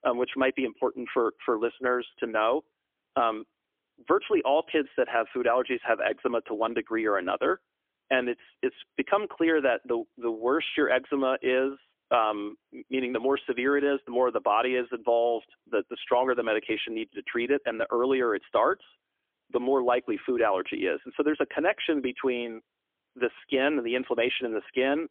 um, which might be important for for listeners to know. Um, Virtually all kids that have food allergies have eczema to one degree or another. And it's, it's become clear that the, the worse your eczema is, um, meaning the more severe it is, the more the body is involved, the, the stronger the medication needed to treat it. And the earlier it starts, the more likely food allergy is. And so there's a connection between the skin and the inflammation in the skin